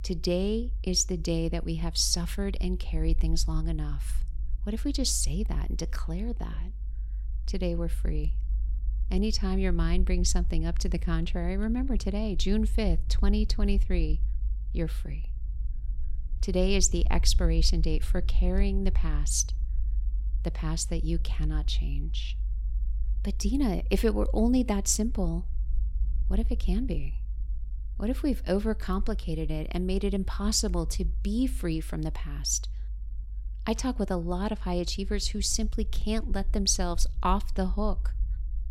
today is the day that we have suffered and carried things long enough? What if we just say that and declare that today we're free? Anytime your mind brings something up to the contrary, remember today, June 5th, 2023, you're free. Today is the expiration date for carrying the past, the past that you cannot change. But Dina, if it were only that simple, what if it can be? What if we've overcomplicated it and made it impossible to be free from the past? I talk with a lot of high achievers who simply can't let themselves off the hook.